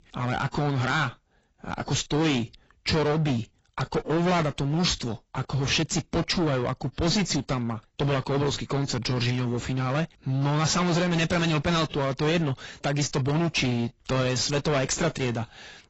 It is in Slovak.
Ale ako on hrá, ako stojí, čo robí, ako ovláda to mužstvo, ako ho všetci počúvajú, akú pozíciu tam má. To bol ako obrovský koncert Georgiňo vo finále. No na samozrejme nepremenil penaltu, ale to je jedno. Takisto Bonucci, to je svetová extra trieda.